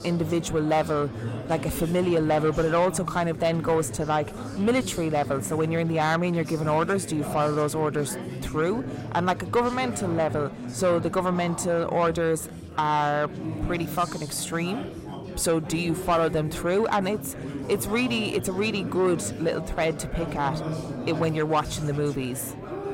individual level, like a familial level, but it also kind of then goes to like military level. So when you're in the army and you're given orders, do you follow those orders? Through and like a governmental level, so the governmental orders are pretty fucking extreme. So, do you follow them through? And it's, it's really, it's a really good little thread to pick at it when you're watching the movies.